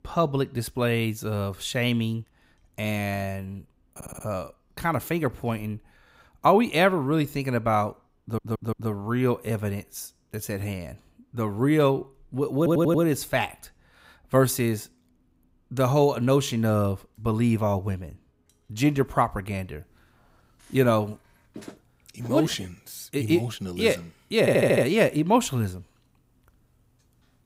public displays of shaming and uh, kind of finger pointing, are we ever really thinking about the real evidence that's at hand? The real, wh- what is fact versus. The whole notion of believe all women, gender propaganda, you know. Emotions. What, it, emotionalism. Yeah, yeah, yeah. Emotionalism.